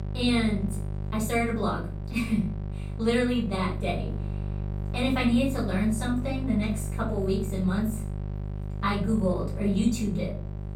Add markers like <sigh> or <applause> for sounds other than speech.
And i started a blog <laughs> literally that day and if i needed to learn something the next couple weeks and months i googled or youtubed it